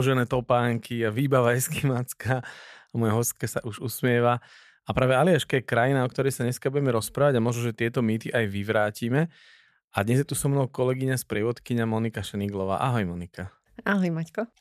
topánky a výbava O Moje hostka sa už usmieva. A práve Aliaška je krajina, o ktorej sa dneska budeme rozprávať a možno, že tieto mýty aj vyvrátime. A dnes je tu so mnou kolegyňa z prevodkyňa Monika Šeniglova. Ahoj Monika. Ahoj Maťko.